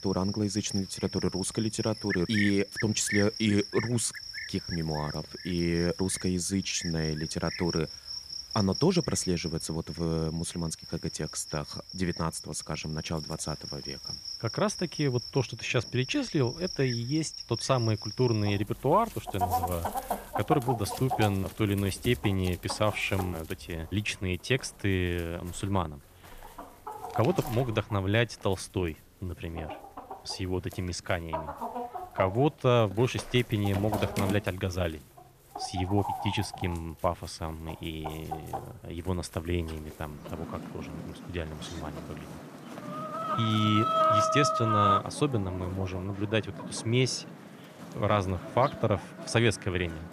англоязычной литературы, русской литературы, и в том числе и русских мемуаров, и русскоязычной литературы. Оно тоже прослеживается вот в мусульманских эготекстах 19-го, скажем, начала 20 века? Как раз-таки вот то, что ты сейчас перечислил, это и есть тот самый культурный репертуар, то, что я называю, который был доступен в той или иной степени писавшим вот эти личные тексты мусульманам. Кого-то мог вдохновлять Толстой, например, с его вот этими исканиями. Кого-то в большей степени мог вдохновлять Аль-Газали с его этическим пафосом и его наставлениями там, того, как должен идеально мусульманин выглядеть. И, естественно, особенно мы можем наблюдать вот эту смесь разных факторов в советское время